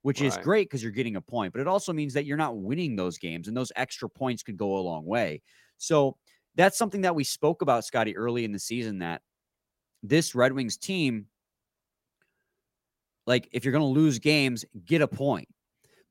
Which right. is great because you're getting a point, but it also means that you're not winning those games and those extra points could go a long way. So that's something that we spoke about, Scotty, early in the season. That this Red Wings team, like, if you're going to lose games, get a point.